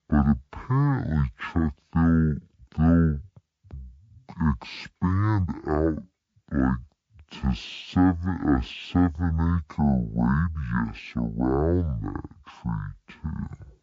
but apparently, Chuck, they'll they'll expand out like to seven a seven acre radius around that tree too.